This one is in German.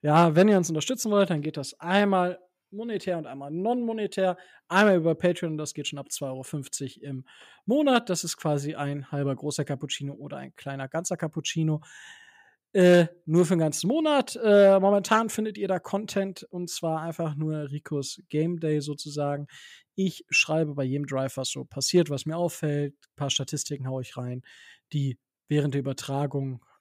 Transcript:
Ja, wenn ihr uns unterstützen wollt, dann geht das einmal monetär und einmal non monetär. Einmal über Patreon. Das geht schon ab 2,50 Euro im Monat. Das ist quasi ein halber großer Cappuccino oder ein kleiner, ganzer Cappuccino. Äh, nur für einen ganzen Monat. Äh, momentan findet ihr da Content und zwar einfach nur Rico's Game Day sozusagen. Ich schreibe bei jedem Drive, was so passiert, was mir auffällt. Ein paar Statistiken hau ich rein, die während der Übertragung